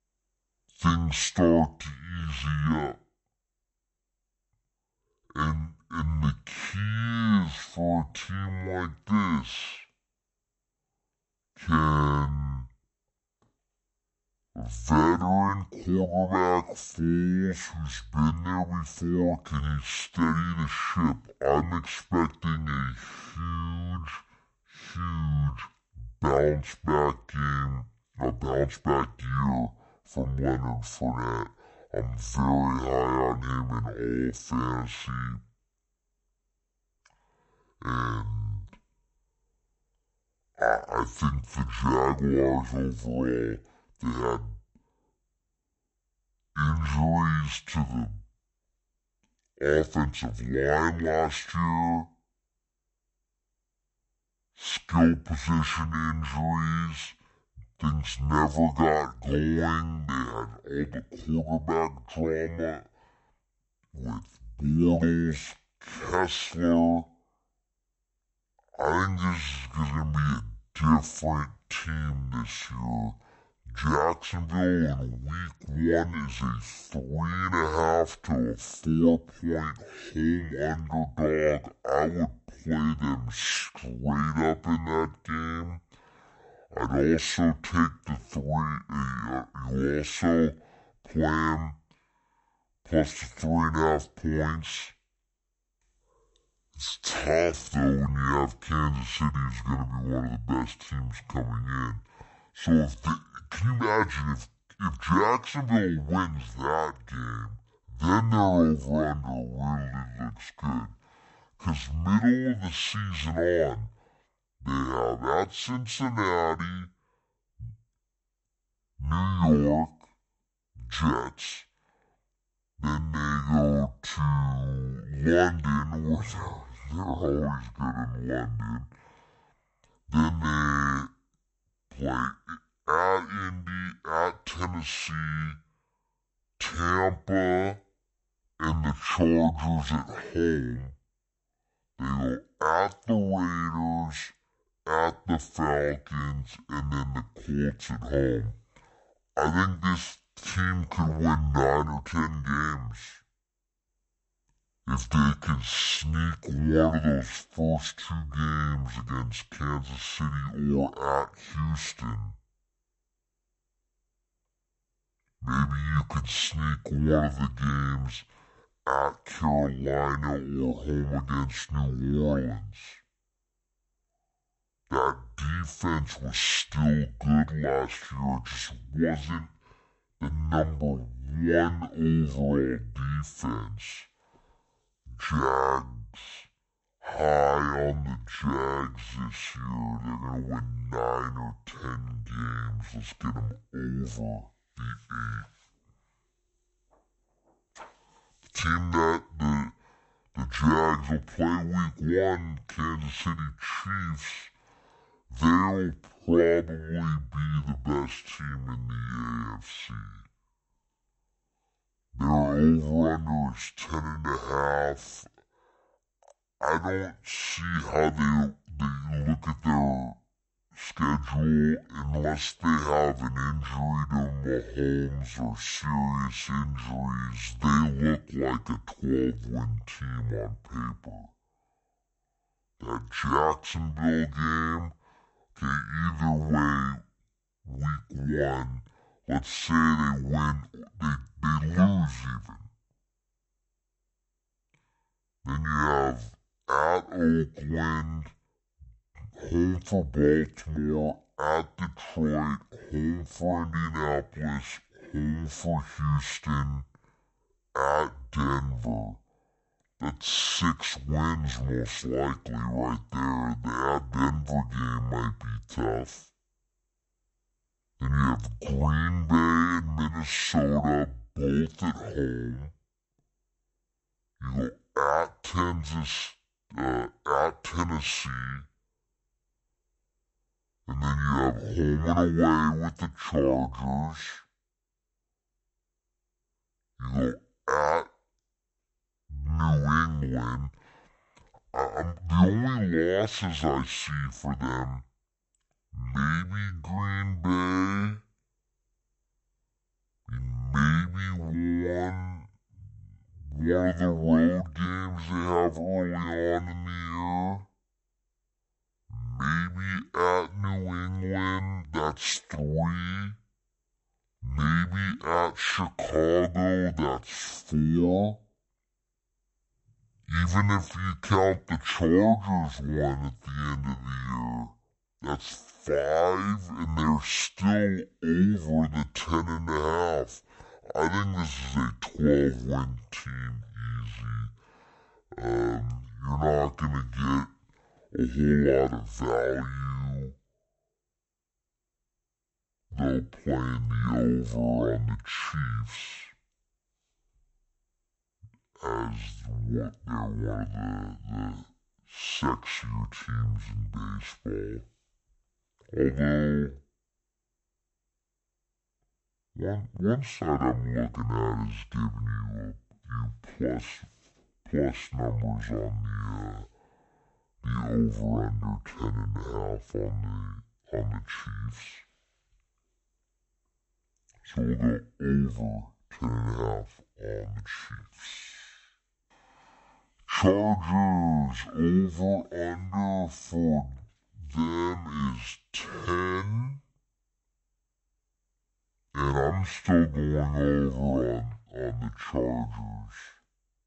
things start to easy up and and the key is for a team like this can, Veteran quarterback Foles, who's been there before, can he steady the ship? I'm expecting a huge, huge bounce back game, a bounce back year from Leonard Fournette. I'm very high on him in all fantasy, and I think the Jaguars overall—they had injuries to the offensive line last year, skill position injuries, things never got going. They had all the quarterback drama with Bortles, Kessler. I think this is going to be a different team this year. Jacksonville in Week One is a three and a half to a four point home underdog. I would play them straight up in that game. I'd also take the three. Uh, you also play them plus the three and a half points. It's tough though when you have Kansas City, who's going to be one of the best teams coming in. So if they, can you imagine if if Jacksonville wins that game, then their over under really looks good because middle of the season on they have at Cincinnati, New York Jets then they go to London where they're they're always good in London then they play at Indy at Tennessee Tampa and the Chargers at home they go at the Raiders at the Falcons and then the Colts at home i think this team could win 9 or 10 games if they could sneak one of those first two games against Kansas City or at Houston maybe you could sneak one of the games at Carolina or home against New Orleans that defense was still good last year it just wasn't the number one overall defense. Jags high on the Jags this year. They're gonna win nine or ten games. Let's get them over the eight. The team that the, the Jags will play week one, Kansas City Chiefs, they will probably be the best team in the AFC. Their over-under is ten and a half. I don't see how they they look at their schedule unless they have an injury to Mahomes or serious injuries. They look like a 12-win team on paper. That Jacksonville game, okay, either way. Week one. Let's say they win. They, they lose even. Then you have at Oakland, home for Baltimore, at Detroit, home for Indianapolis, home for Houston, at Denver. That's six wins, most likely, right there. The at Denver game might be tough. Then you have Green Bay and Minnesota both at home. You go at Tennessee. Uh, at Tennessee. And then you have home and away with the Chargers. You go at New England. I'm, the only losses I see for them. Maybe Green Bay. mean, maybe one one of the road games they have early on in the year. Maybe at New England, that's three. Maybe at Chicago, that's four. Even if you count the Chargers one at the end of the year, that's five, and they're still over the ten and a half. I think this is a twelve win team. Easy. Um, you're not going to get a whole lot of value, though, playing the over on the Chiefs, as what they're one of the, the sexier teams in baseball. Although one one side I'm looking at is giving you a you plus plus numbers on the uh, the over under ten and a half on the on the Chiefs, so we'll go over ten and a half on the Chiefs. Chargers over under for them is ten, and I'm still going over on, on the Chargers.